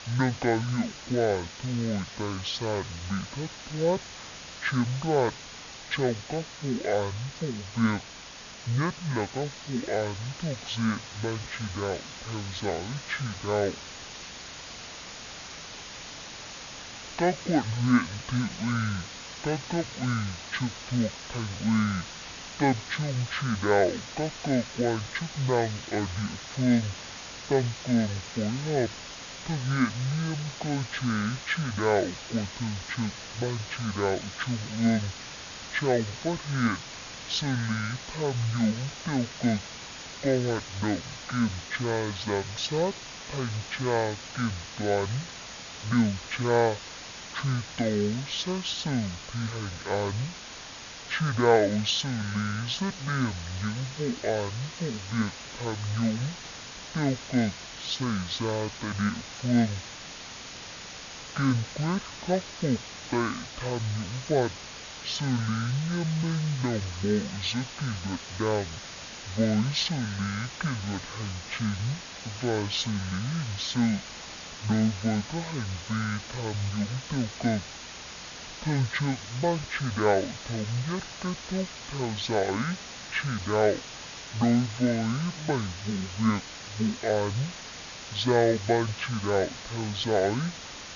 nâng cao hiệu quả thu hồi tài sản bị thất thoát, chiếm đoạt trong các vụ án vụ việc, nhất là các vụ án thuộc diện ban chỉ đạo theo dõi chỉ đạo. Các quận huyện thị ủy, các cấp ủy trực thuộc thành ủy tập trung chỉ đạo các cơ quan chức năng ở địa phương tăng cường phối hợp, thực hiện nghiêm cơ chế chỉ đạo của Thường trực Ban chỉ đạo Trung ương trong phát hiện, xử lý tham nhũng tiêu cực, qua hoạt động kiểm tra giám sát, thanh tra kiểm toán, điều tra, truy tố, xét xử thi hành án, chỉ đạo xử lý dứt điểm những vụ án vụ việc tham nhũng tiêu cực xảy ra tại địa phương kiên quyết khắc phục tệ tham nhũng vật xử lý nghiêm minh đồng bộ giữa kỷ luật đảng với xử lý kỷ luật hành chính và xử lý hình sự đối với các hành vi tham nhũng tiêu cực Thường trực Ban chỉ đạo thống nhất kết thúc theo dõi, chỉ đạo đối với 7 vụ việc vụ án giao Ban chỉ đạo theo dõi,